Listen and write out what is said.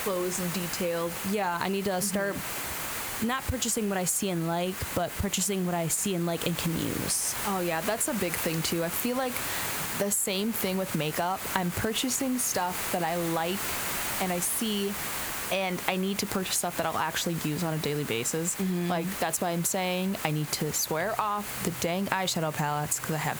and detailed yeah i need to start mm-hmm. Not purchasing what I see and like, but purchasing what I see and like and can use. Oh, yeah, that's a big thing too. I feel like the same thing with makeup. I'm purchasing stuff that I like and I see, and I need to purchase stuff that I'll actually use on a daily basis. Mm-hmm. Like, that's why I'm saying I need to swear off the dang eyeshadow palettes because I